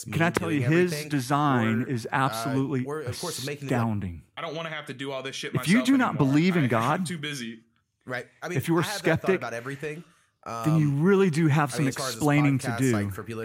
And can I tell you, his design is absolutely astounding. If you do not believe in God, if you are skeptic, then you really do have some explaining to do